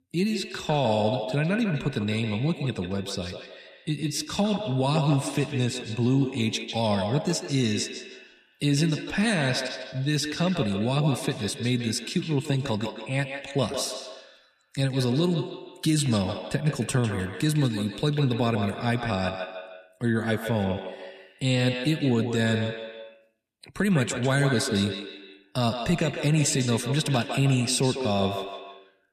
it is called Did I not even put the name? I'm looking at the website. It's called Wahoo Fitness Blue HR. And what this is, is in the past, this company Wahoo Fitness made this cute little thing called the Ant Plus, and it was a little gizmo—technical term here—gizmo that you plugged into the bottom of your iPod or your iPhone, and it would then pretty much wirelessly uh, pick up any signal from just about any sort of